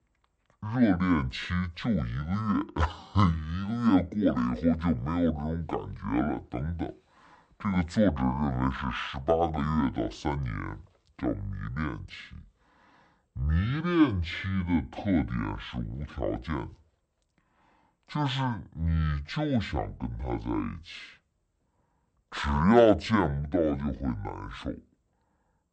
热恋期就一个月呵呵，一个月过了以后就没有这种感觉了。等等，这个作者认为是十八个月到三年叫迷恋期。迷恋期的特点是无条件的，就是你就想跟他在一起，只要见不到就会难受